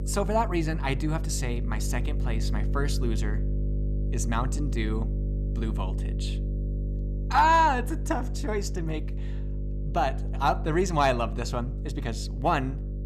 So for that reason, I do have to say my second place, my first loser is Mountain Dew Blue Voltage. Ah, it's a tough choice to make. But uh, the reason why I love this one is because one,